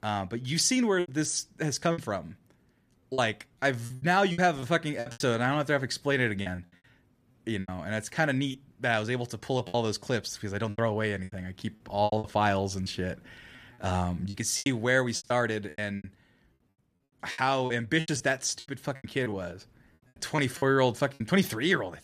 but you've seen where this has come from. Like I've now you have a fucking episode, and I don't have to have to explain it again. You know, and it's kind of neat that I was able to pull up all those clips because I don't throw away anything. I keep all the files and shit. Um, you can see where we started and how ambitious that stupid fucking kid was. A 24 year old fucking 23 year old, I